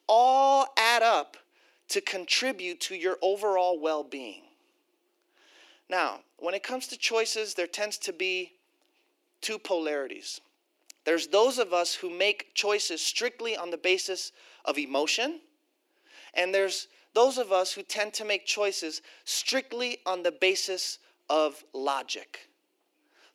all add up to contribute to your overall well being. Now, when it comes to choices, there tends to be two polarities. There's those of us who make choices strictly on the basis of emotion, and there's those of us who tend to make choices strictly on the basis of logic.